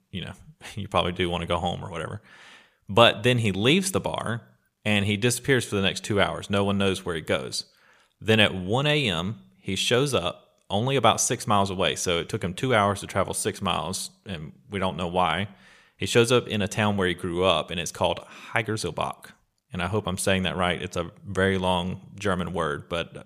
you know, you probably do want to go home or whatever. But then he leaves the bar and he disappears for the next two hours. No one knows where he goes. Then at 1 a.m., he shows up only about six miles away. So, it took him two hours to travel six miles, and we don't know why. He shows up in a town where he grew up, and it's called Higersilbach and i hope i'm saying that right it's a very long german word but